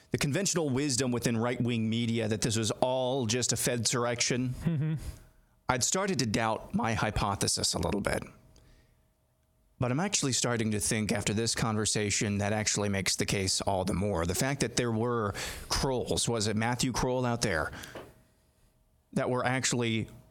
the conventional wisdom within right wing media that this was all just a fedsurrection. Mm hmm. I'd started to doubt my hypothesis a little bit. But I'm actually starting to think after this conversation that actually makes the case all the more. The fact that there were Krolls, was it Matthew Kroll out there, that were actually